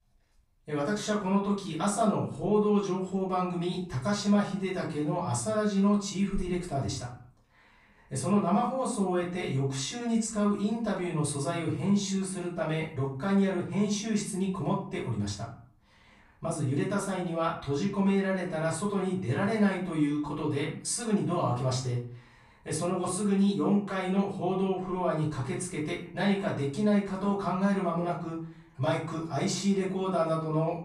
。私はこの時朝の報道情報番組高島秀武の朝ラジのチーフディレクターでした。その生放送を終えて翌週に使うインタビューの素材を編集するため6階にある編集室にこもっておりました。まず揺れた際には閉じ込められたら外に出られないということですぐにドアを開けましてその後すぐに4階の報道フロアに駆けつけて何かできないかと考える間もなくマイク IC レコーダーなどの